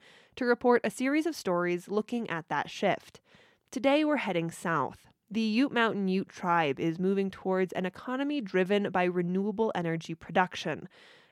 to report a series of stories looking at that shift. Today, we're heading south. The Ute Mountain Ute Tribe is moving towards an economy driven by renewable energy production,